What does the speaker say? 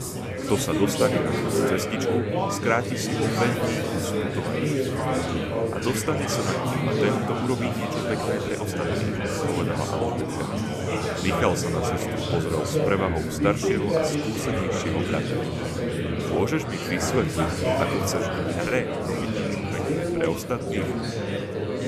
Kto sa dostane na túto cestičku, skráti si o veľký kus putovanie a dostane sa na ňu iba ten, kto urobí niečo pekné pre ostatných, povedala Alžbetka. Michal sa na sestru pozrel s prevahou staršieho a skúsenejšieho brata. Môžeš mi vysvetliť, ako chceš v hre robiť niečo pekné pre ostatných?